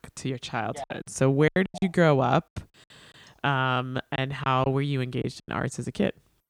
to your childhood. Yeah. So, where did you grow up, um, and how were you engaged in arts as a kid?